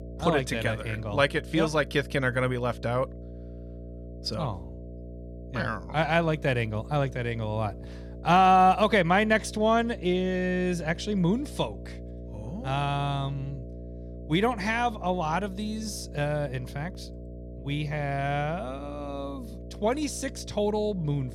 put like it together. Like it feels yep. like Kithkin are gonna be left out. So, oh. yeah. I, I like that angle. I like that angle a lot. Uh, okay, my next one is actually Moonfolk. Oh, um, we don't have a lot of these. Uh, in fact, we have twenty six total